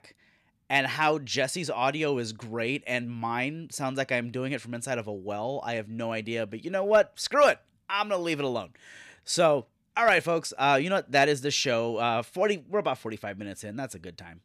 and how Jesse's audio is great, and mine sounds like I'm doing it from inside of a well. I have no idea, but you know what? Screw it. I'm gonna leave it alone. So. All right, folks. Uh, you know what? that is the show. Uh, Forty. We're about forty-five minutes in. That's a good time.